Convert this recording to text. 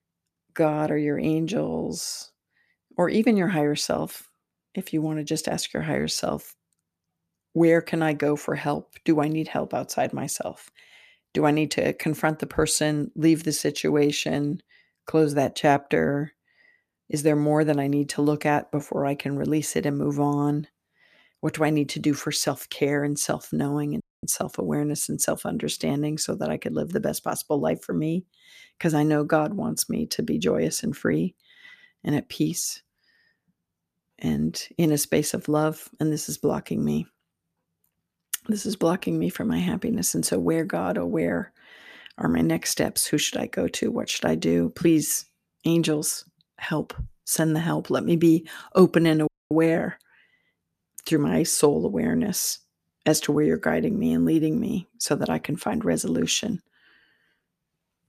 God or your angels. Or even your higher self, if you want to just ask your higher self, where can I go for help? Do I need help outside myself? Do I need to confront the person, leave the situation, close that chapter? Is there more that I need to look at before I can release it and move on? What do I need to do for self care and self knowing and self awareness and self understanding so that I could live the best possible life for me? Because I know God wants me to be joyous and free and at peace. And in a space of love, and this is blocking me. This is blocking me from my happiness. And so, where, God, or where are my next steps? Who should I go to? What should I do? Please, angels, help, send the help. Let me be open and aware through my soul awareness as to where you're guiding me and leading me so that I can find resolution